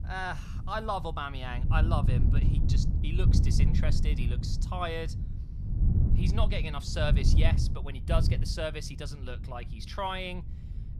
i love Aubameyang. i love him but he just he looks disinterested he looks tired He's not getting enough service, yes, but when he does get the service, he doesn't look like he's trying.